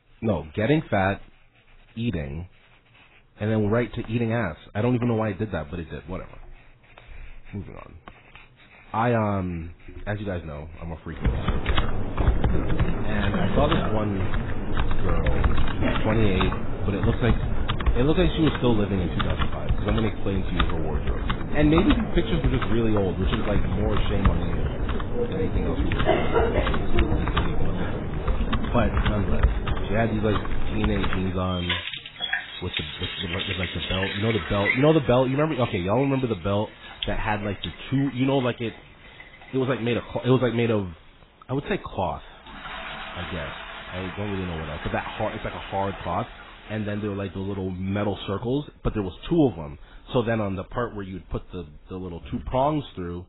no, getting fat. Eating, and then right to eating ass. I don't even know why I did that, but it did. Whatever. Moving on. I um, as you guys know, I'm a frequent user of Tinder, and I saw this one girl. She was 28, but it looks like it looked like she was still living in 2005. Because I'm going to explain to you her wardrobe. And maybe these pictures were just really old, which is like more shame on you than anything else. for Using these old ass pictures, because this don't even look like you anymore. But nonetheless, she had these like. TNA jeans on, with the with with like the belt. You know the belt. You know the belt. You remember? Okay, y'all remember the belt that had like the two. You know, like it. It was like made a. It was like made of. I would say cloth. I guess I don't really know what else. But that hard. It's like a hard cloth. And then there were like those little metal circles. But there was two of them. So then on the part where you'd put the, the little two prongs through,